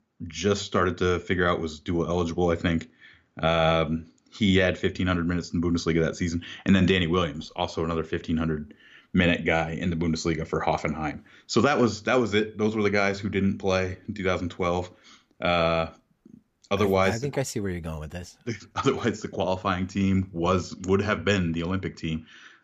just started to figure out was dual eligible, I think. Um, he had 1,500 minutes in the Bundesliga that season. And then Danny Williams, also another 1,500 minute guy in the Bundesliga for Hoffenheim so that was that was it those were the guys who didn't play in 2012 uh, otherwise I, I think I see where you're going with this otherwise the qualifying team was would have been the Olympic team uh,